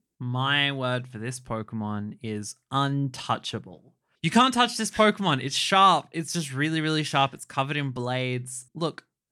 my word for this pokemon is untouchable you can't touch this pokemon it's sharp it's just really really sharp it's covered in blades look